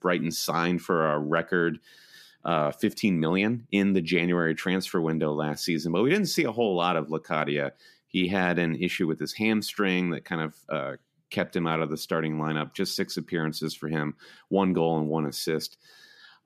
signed for a record uh, 15 million in the january transfer window last season but we didn't see a whole lot of Lacadia. he had an issue with his hamstring that kind of uh, kept him out of the starting lineup just six appearances for him one goal and one assist